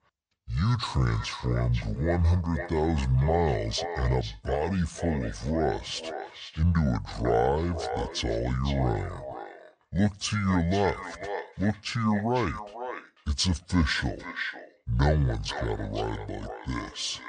you transformed 100,000 miles and a body full of rust into a drive that's all your own. Look to your left, look to your right. It's official. No one's got a ride like this.